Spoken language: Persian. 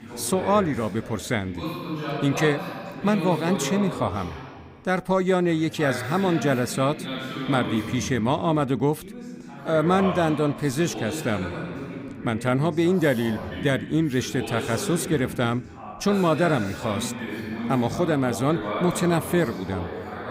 سوالی را بپرسند. اینکه من واقعا چه می خواهم؟ در پایان یکی از همان جلسات مردی پیش ما آمد و گفت من دندان پزشک هستم من تنها به این دلیل در این رشته تخصص گرفتم چون مادرم میخواست اما خودم از آن متنفر بودم